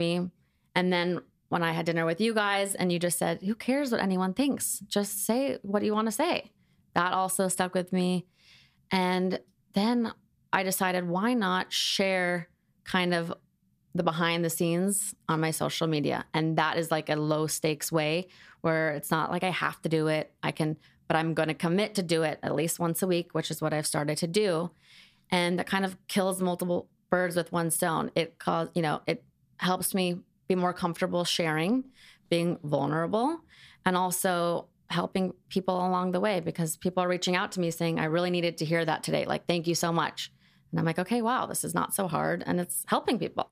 and then when i had dinner with you guys and you just said who cares what anyone thinks just say what you want to say that also stuck with me and then i decided why not share kind of the behind the scenes on my social media. And that is like a low stakes way where it's not like I have to do it. I can, but I'm gonna to commit to do it at least once a week, which is what I've started to do. And that kind of kills multiple birds with one stone. It caused, you know, it helps me be more comfortable sharing, being vulnerable, and also helping people along the way because people are reaching out to me saying, I really needed to hear that today. Like, thank you so much. And I'm like, okay, wow, this is not so hard. And it's helping people.